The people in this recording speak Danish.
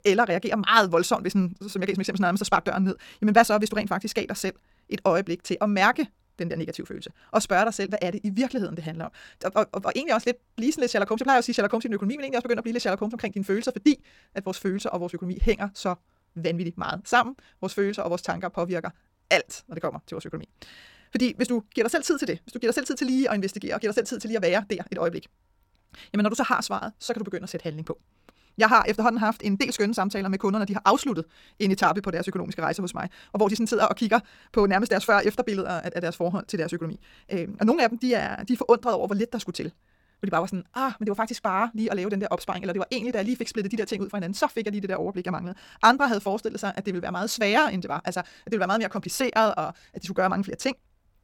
eller reagere meget voldsomt, hvis en, som jeg gav som eksempel, sådan, at så spark døren ned. Jamen hvad så, hvis du rent faktisk gav dig selv et øjeblik til at mærke, den der negativ følelse. Og spørge dig selv, hvad er det i virkeligheden, det handler om? Og, og, og, og egentlig også blive sådan lidt chalokoms. Jeg plejer jo at sige chalokoms i din økonomi, men egentlig også begynder at blive lidt chalokoms omkring dine følelser, fordi at vores følelser og vores økonomi hænger så vanvittigt meget sammen. Vores følelser og vores tanker påvirker alt, når det kommer til vores økonomi. Fordi hvis du giver dig selv tid til det, hvis du giver dig selv tid til lige at investigere, og giver dig selv tid til lige at være der et øjeblik, jamen når du så har svaret, så kan du begynde at sætte handling på. Jeg har efterhånden haft en del skønne samtaler med kunder, når de har afsluttet en etape på deres økonomiske rejse hos mig, og hvor de sådan sidder og kigger på nærmest deres før- og efterbilleder af deres forhold til deres økonomi. Og nogle af dem, de er, de er forundret over, hvor let der skulle til. Hvor de bare var sådan, ah, men det var faktisk bare lige at lave den der opsparing, eller det var egentlig, da jeg lige fik splittet de der ting ud fra hinanden, så fik jeg lige det der overblik, jeg manglede. Andre havde forestillet sig, at det ville være meget sværere, end det var. Altså, at det ville være meget mere kompliceret, og at de skulle gøre mange flere ting.